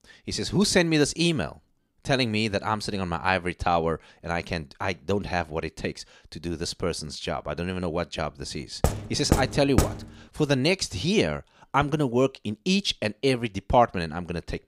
he says who sent me this email Telling me that I'm sitting on my ivory tower and I can I don't have what it takes to do this person's job. I don't even know what job this is. He says, I tell you what, for the next year, I'm gonna work in each and every department and I'm gonna take